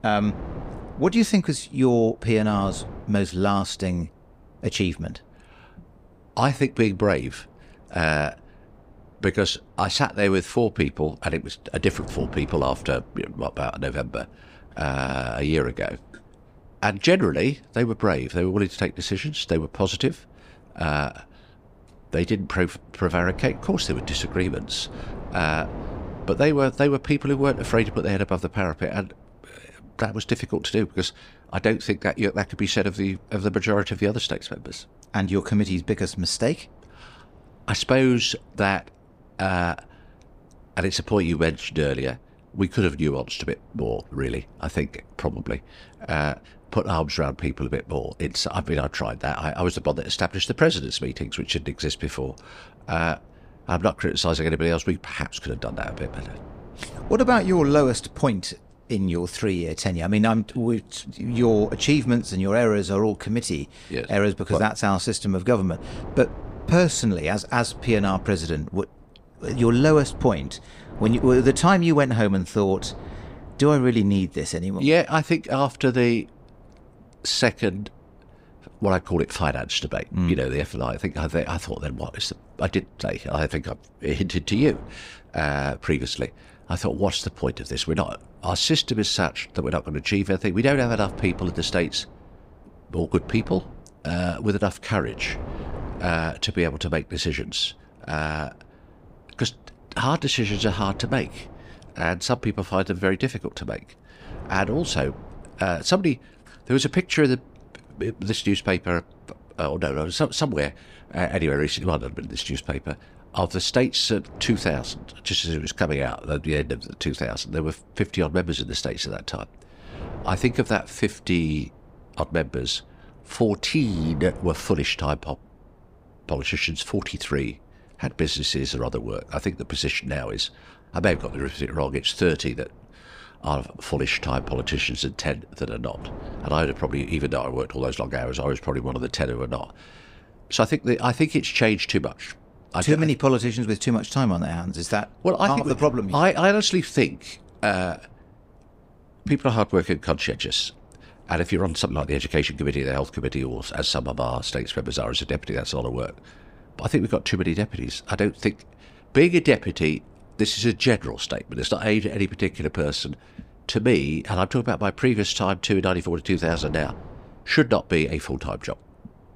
What do you think was your PNR's most lasting achievement? I think being brave, uh, because I sat there with four people, and it was a different four people after you know, about November uh, a year ago. And generally, they were brave. They were willing to take decisions. They were positive. Uh, they didn't pre- prevaricate. Of course, there were disagreements, uh, but they were they were people who weren't afraid to put their head above the parapet, and that was difficult to do because I don't think that you know, that could be said of the of the majority of the other states members. And your committee's biggest mistake, I suppose that, uh, and it's a point you mentioned earlier, we could have nuanced a bit more. Really, I think probably. Uh, Put arms around people a bit more. It's. I mean, I have tried that. I, I was the one that established the president's meetings, which didn't exist before. Uh, I'm not criticising anybody else. We perhaps could have done that a bit better. What about your lowest point in your three year tenure? I mean, I'm. With your achievements and your errors are all committee yes, errors because that's our system of government. But personally, as as PNR president, what your lowest point when you, the time you went home and thought, do I really need this anymore? Yeah, I think after the. Second what I call it finance debate, mm. you know the fli I think I, th- I thought then what is the I did say, like, I think I've hinted to you uh, previously I thought what's the point of this we're not our system is such that we're not going to achieve anything we don't have enough people in the states or good people uh, with enough courage uh, to be able to make decisions because uh, hard decisions are hard to make and some people find them very difficult to make, and also uh, somebody. There was a picture of the this newspaper, or no, no somewhere, uh, anywhere recently. Been in this newspaper, of the states of two thousand. Just as it was coming out at the end of two thousand, there were fifty odd members in the states at that time. I think of that fifty odd members, fourteen were foolish type po- politicians. Forty three had businesses or other work. I think the position now is, I may have got the arithmetic wrong. It's thirty that are foolish type politicians and ten that are not. And I would have probably, even though I worked all those long hours, I was probably one of the who were not. So I think the, I think it's changed too much. Too I, many I, politicians with too much time on their hands is that well. Part I think of the with, problem. You I, think? I honestly think uh, people are hardworking, conscientious, and if you're on something like the education committee, or the health committee, or as some of our state members are as a deputy, that's a lot of work. But I think we've got too many deputies. I don't think being a deputy. This is a general statement. It's not aimed at any particular person. To me, and I'm talking about my previous time, two ninety four to two thousand now, should not be a full time job.